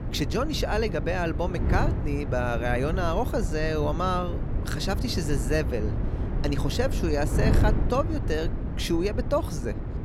כשג'ון נשאל לגבי האלבום מקארטני, בריאיון הארוך הזה, הוא אמר, חשבתי שזה זבל. אני חושב שהוא יעשה אחד טוב יותר כשהוא יהיה בתוך זה.